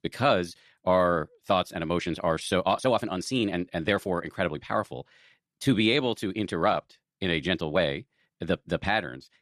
because our. Thoughts and emotions are so, uh, so often unseen and, and therefore incredibly powerful. To be able to interrupt in a gentle way the, the patterns